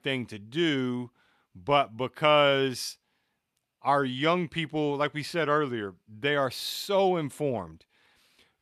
thing to do, but because our young people, like we said earlier, they are so informed.